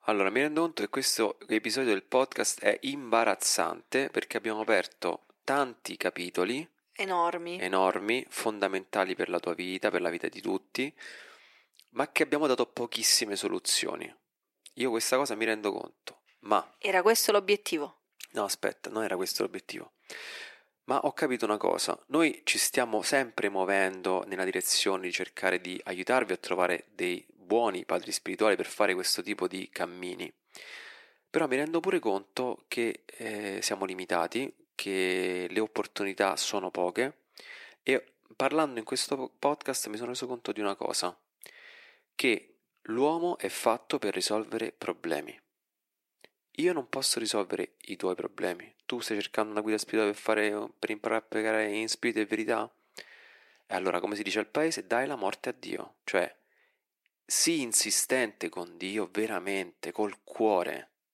Allora mi rendo conto che questo episodio del podcast è imbarazzante perché abbiamo aperto tanti capitoli enormi, enormi, fondamentali per la tua vita, per la vita di tutti, ma che abbiamo dato pochissime soluzioni io questa cosa mi rendo conto ma era questo l'obiettivo no aspetta non era questo l'obiettivo ma ho capito una cosa noi ci stiamo sempre muovendo nella direzione di cercare di aiutarvi a trovare dei buoni padri spirituali per fare questo tipo di cammini però mi rendo pure conto che eh, siamo limitati che le opportunità sono poche e parlando in questo podcast mi sono reso conto di una cosa che L'uomo è fatto per risolvere problemi. Io non posso risolvere i tuoi problemi. Tu stai cercando una guida spirituale per, per imparare a pregare in spirito e verità. E allora, come si dice al paese, dai la morte a Dio. Cioè, sii insistente con Dio veramente, col cuore.